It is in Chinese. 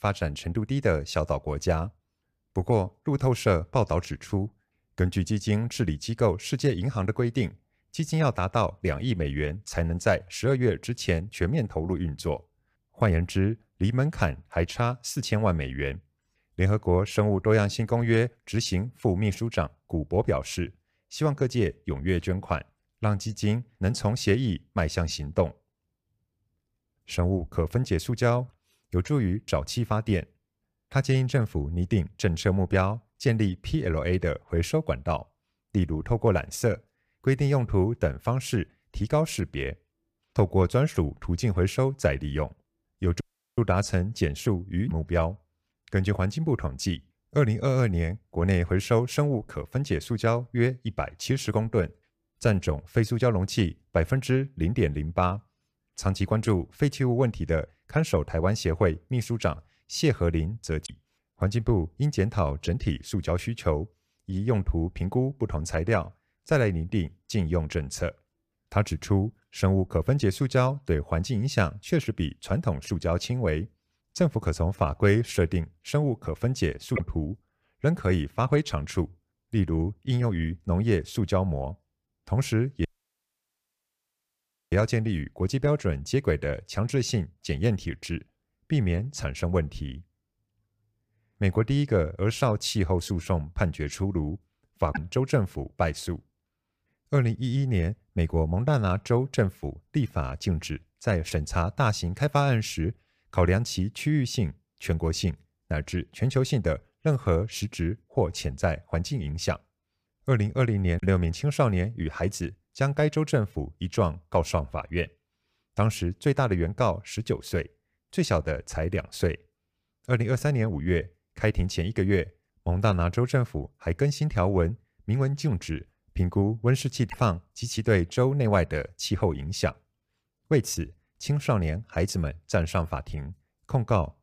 发展程度低的小岛国家。不过，路透社报道指出。根据基金治理机构世界银行的规定，基金要达到两亿美元，才能在十二月之前全面投入运作。换言之，离门槛还差四千万美元。联合国生物多样性公约执行副秘书长古博表示，希望各界踊跃捐款，让基金能从协议迈向行动。生物可分解塑胶有助于早期发电，他建议政府拟定政策目标。建立 PLA 的回收管道，例如透过染色、规定用途等方式提高识别，透过专属途径回收再利用，有助达成减塑与目标。根据环境部统计，二零二二年国内回收生物可分解塑胶约一百七十公吨，占总废塑胶容器百分之零点零八。长期关注废弃物问题的看守台湾协会秘书长谢和林则举。环境部应检讨整体塑胶需求，以用途评估不同材料，再来拟定禁用政策。他指出，生物可分解塑胶对环境影响确实比传统塑胶轻微，政府可从法规设定生物可分解塑胶仍可以发挥长处，例如应用于农业塑胶膜。同时，也要建立与国际标准接轨的强制性检验体制，避免产生问题。美国第一个儿少气候诉讼判决出炉，佛州政府败诉。二零一一年，美国蒙大拿州政府立法禁止在审查大型开发案时考量其区域性、全国性乃至全球性的任何实质或潜在环境影响。二零二零年，六名青少年与孩子将该州政府一状告上法院。当时最大的原告十九岁，最小的才两岁。二零二三年五月。开庭前一个月，蒙大拿州政府还更新条文，明文禁止评估温室气放及其对州内外的气候影响。为此，青少年孩子们站上法庭，控告